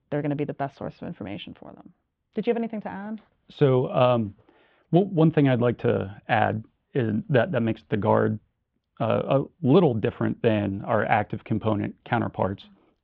they're going to be the best source of information for them. Did you have anything to add? So um, well, one thing I'd like to add is that that makes the guard, uh, a little different than our active component counterparts